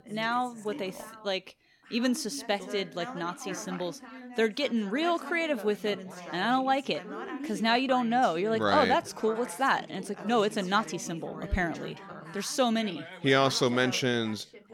now what they like, even suspected like Nazi symbols, they're getting real creative with it. And I don't like it because now you don't know. You're like, right. oh, that's cool. What's that? And it's like, no, it's a Nazi symbol, apparently. There's so many. He also mentions